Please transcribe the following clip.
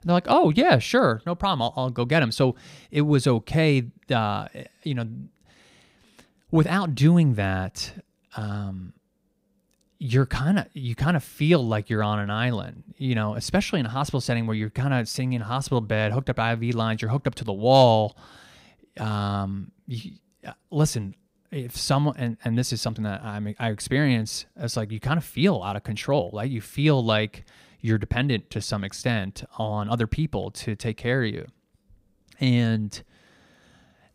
like, oh, yeah, sure. No problem. I'll, I'll go get him. So it was okay. Uh, you know, without doing that, um, you're kind of you kind of feel like you're on an island, you know, especially in a hospital setting where you're kind of sitting in a hospital bed, hooked up to IV lines, you're hooked up to the wall. Um, you, uh, listen, if someone, and, and this is something that i I experience, it's like you kind of feel out of control, right? you feel like you're dependent to some extent on other people to take care of you, and